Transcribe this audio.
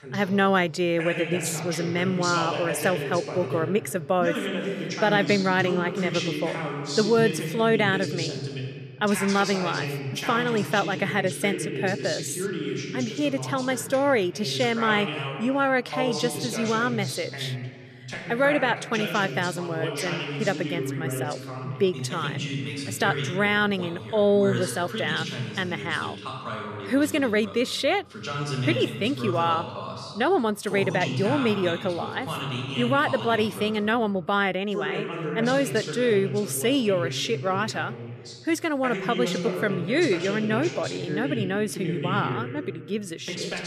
i have no idea whether this was a memoir or a self-help book or a mix of both but i've been writing like never before the words flowed out of me i was loving life and finally felt like i had a sense of purpose i'm here to tell my story to share my you are okay just as you are message I wrote about 25,000 words and hit up against myself big time. I start drowning in all the self-doubt and the how. Who is going to read this shit? Who do you think you are? No one wants to read about your mediocre life. You write the bloody thing and no one will buy it anyway, and those that do will see you're a shit writer. Who's going to want to publish a book from you? You're a nobody. Nobody knows who you are. Nobody gives a shit.